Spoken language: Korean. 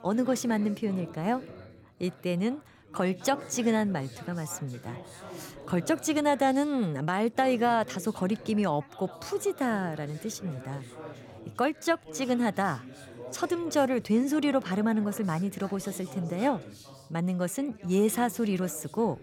어느 것이 맞는 표현일까요? 이때는 걸쩍지근한 말투가 맞습니다. 걸쩍지근하다는 말 따위가 다소 거리낌이 없고 푸지다라는 뜻입니다.걸쩍지근하다.첫음절을 된소리로 발음하는 것을 많이 들어보셨을 텐데요.맞는 것은 예사소리로 쓰고